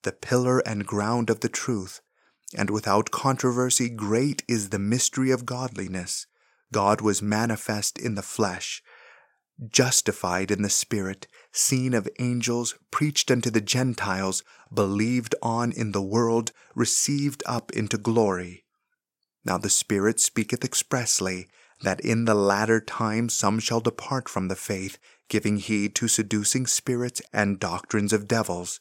the pillar and ground of the truth and without controversy great is the mystery of godliness god was manifest in the flesh Justified in the Spirit seen of angels preached unto the Gentiles believed on in the world received up into glory now the Spirit speaketh expressly that in the latter time some shall depart from the faith Giving heed to seducing spirits and doctrines of devils,